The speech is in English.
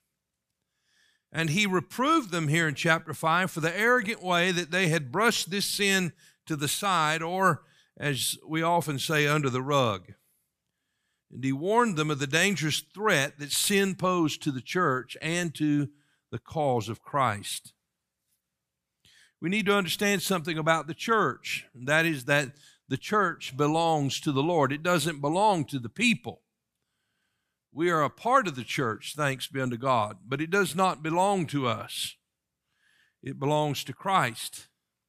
and he reproved them here in chapter five for the arrogant way that they had brushed this sin to the side or as we often say under the rug and he warned them of the dangerous threat that sin posed to the church and to the cause of christ. we need to understand something about the church that is that the church belongs to the lord it doesn't belong to the people. We are a part of the church, thanks be unto God, but it does not belong to us. It belongs to Christ.